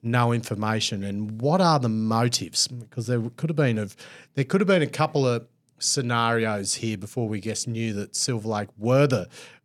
no information, and what are the motives? Because there could have been, of there could have been a couple of scenarios here before we guess knew that Silver Lake were the.